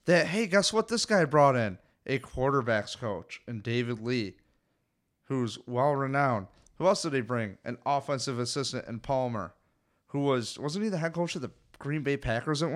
that, hey, guess what this guy brought in? A quarterback's coach and David Lee, who's well renowned. Who else did they bring? An offensive assistant and Palmer, who was wasn't he the head coach of the Green Bay Packers at